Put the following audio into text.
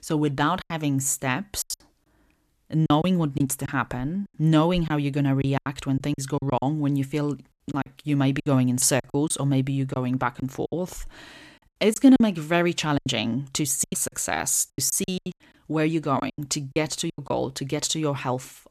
So, without having steps, knowing what needs to happen knowing how you're going to react when things go wrong when you feel like you may be going in circles or maybe you're going back and forth it's going to make very challenging to see success to see where you're going to get to your goal to get to your health